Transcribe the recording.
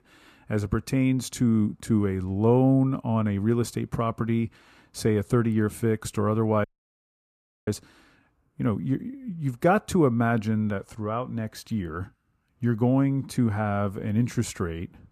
as it pertains to to a loan on a real estate property say a 30 year fixed or otherwise you know you you've got to imagine that throughout next year you're going to have an interest rate